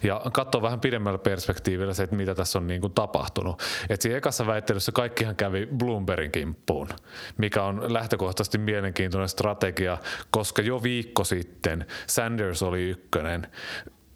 ja katsoa vähän pidemmällä perspektiivillä se, että mitä tässä on niin kuin tapahtunut. Että siinä ekassa väittelyssä kaikkihan kävi Bloombergin kimppuun. Mikä on lähtökohtaisesti mielenkiintoinen strategia, koska jo viikko sitten Sanders oli ykkönen.